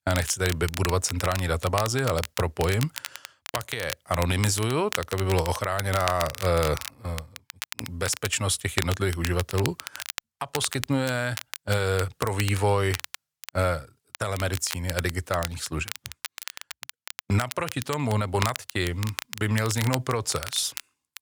Já nechci tady budovat centrální databázy, ale propojím. Pak je anonymizuju, tak aby byla ochráněna bezpečnost těch jednotlivých uživatelů a poskytnuje eh, pro vývoj eh, telemedicíny a digitálních služeb. Naproti tomu nebo nad tím by měl vzniknout proces,